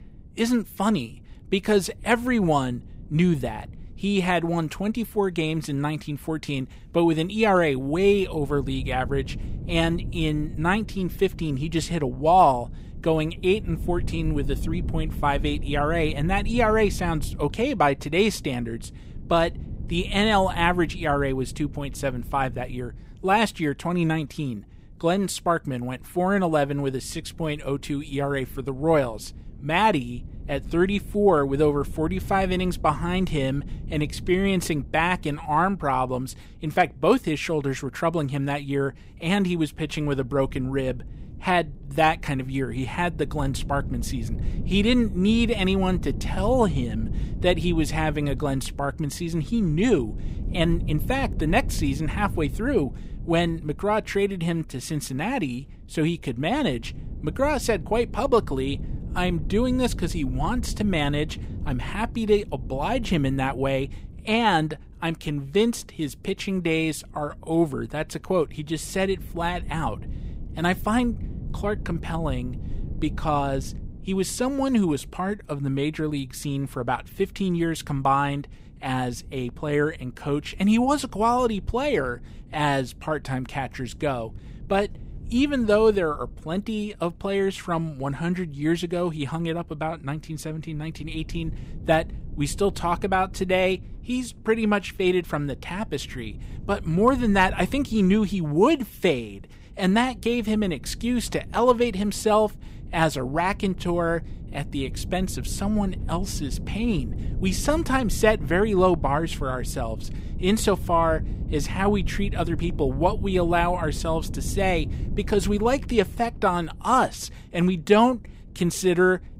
isn't funny because everyone knew that. He had won 24 games in 1914, but with an ERA way over league average. And in 1915, he just hit a wall going 8 and 14 with a 3.58 ERA. And that ERA sounds okay by today's standards, but the NL average ERA was 2.75 that year. Last year, 2019, Glenn Sparkman went four and 11 with a 6.02 ERA for the Royals. Matty, at 34, with over 45 innings behind him and experiencing back and arm problems. In fact, both his shoulders were troubling him that year, and he was pitching with a broken rib. Had that kind of year, he had the Glenn Sparkman season. He didn't need anyone to tell him that he was having a Glenn Sparkman season. He knew. And in fact, the next season, halfway through, when McGraw traded him to Cincinnati so he could manage, McGraw said quite publicly, I'm doing this because he wants to manage. I'm happy to oblige him in that way. And I'm convinced his pitching days are over. That's a quote. He just said it flat out. And I find Clark compelling because he was someone who was part of the major league scene for about 15 years combined. As a player and coach, and he was a quality player as part time catchers go. But even though there are plenty of players from 100 years ago, he hung it up about 1917, 1918, that we still talk about today, he's pretty much faded from the tapestry. But more than that, I think he knew he would fade, and that gave him an excuse to elevate himself as a raconteur. At the expense of someone else's pain, we sometimes set very low bars for ourselves insofar as how we treat other people, what we allow ourselves to say, because we like the effect on us and we don't consider